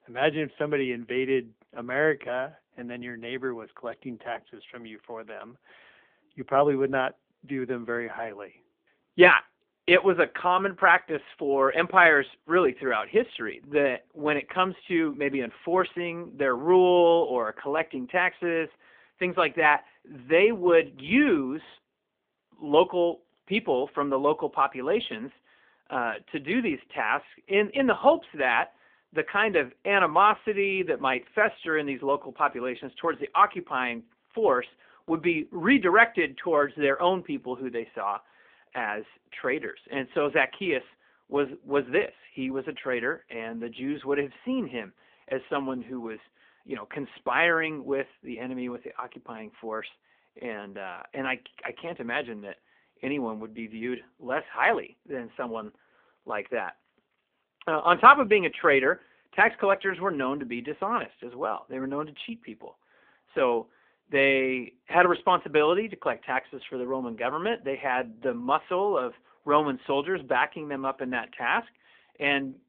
imagine if somebody invaded America and then your neighbor was collecting taxes from you for them. You probably would not view them very highly. Yeah. It was a common practice for empires really throughout history that when it comes to maybe enforcing their rule or collecting taxes, things like that, they would use local people from the local populations. Uh, to do these tasks in in the hopes that the kind of animosity that might fester in these local populations, towards the occupying force would be redirected towards their own people who they saw as traitors. And so Zacchaeus was was this. He was a traitor and the Jews would have seen him as someone who was, you know conspiring with the enemy, with the occupying force and uh, and I, I can't imagine that, Anyone would be viewed less highly than someone like that. Uh, on top of being a traitor, tax collectors were known to be dishonest as well. They were known to cheat people. So they had a responsibility to collect taxes for the Roman government. They had the muscle of Roman soldiers backing them up in that task, and